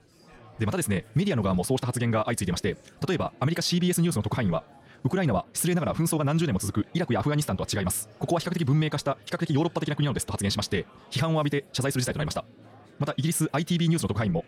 。で、またですね、メディアの側もそうした発言が相次いでいまして、例えば、アメリカ CBS ニュースの特派員は、ウクライナは失礼ながら紛争が何十年も続くイラクやアフガニスタンとは違います。ここは比較的文明化した、比較的ヨーロッパ的な国なのですと発言しまして、批判を浴びて謝罪する事態となりました。またイギリス ITB ニュースの特派員も